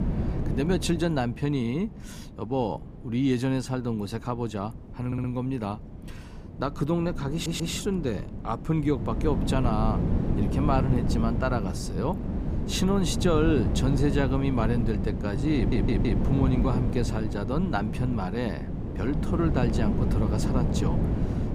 근데 며칠 전 남편이 여보 우리 예전에 살던 곳에 가보자 하는 겁니다 나그 동네 가기 싫은데 아픈 기억밖에 없잖아 이렇게 말은 했지만 따라갔어요. 신혼 시절 전세 자금이 마련될 때까지 부모님과 함께 살자던 남편 말에 별 털을 달지 않고 들어가 살았죠.